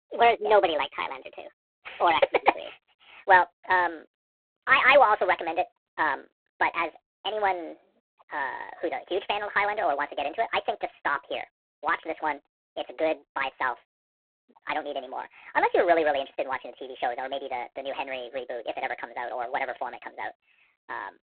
whereas yeah. nobody liked highlander 2 or x3 men well um i i will also recommend it um but as anyone uh who's a huge fan of highlander or wants to get into it i think just stop here watch this one it's good by itself i don't need any more Unless you're really, really interested in watching the TV shows or maybe the the new Henry reboot if it ever comes out or whatever form it comes out. Um,